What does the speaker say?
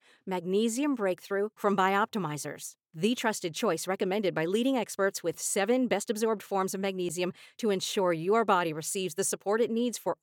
Magnesium Breakthrough from Bioptimizers the trusted choice recommended by leading experts with seven best absorbed forms of magnesium to ensure your body receives the support it needs for